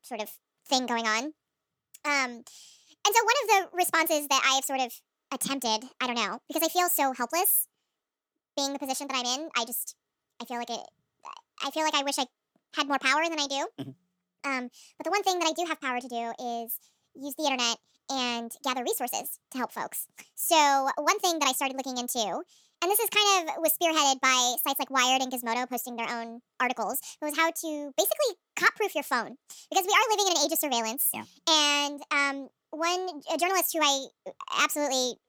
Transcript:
sort of thing going on um and so one of the responses that I've sort of attempted, I don't know because I feel so helpless being the position that I'm in I just I feel like it I feel like I wish I had more power than I do. Mm-hmm. Um, but the one thing that i do have power to do is use the internet and gather resources to help folks so one thing that i started looking into and this is kind of was spearheaded by sites like wired and gizmodo posting their own articles but was how to basically cop-proof your phone because we are living in an age of surveillance Yeah, and um, one a journalist who i Absolutely,